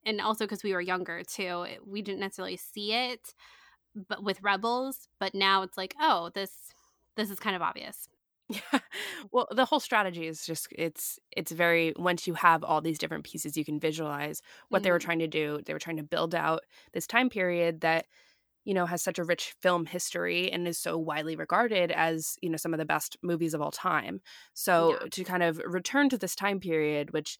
and also because we were younger too, it, we didn't necessarily see it. But with Rebels, but now it's like, oh, this this is kind of obvious yeah well the whole strategy is just it's it's very once you have all these different pieces you can visualize what mm-hmm. they were trying to do they were trying to build out this time period that you know has such a rich film history and is so widely regarded as you know some of the best movies of all time so yeah. to kind of return to this time period which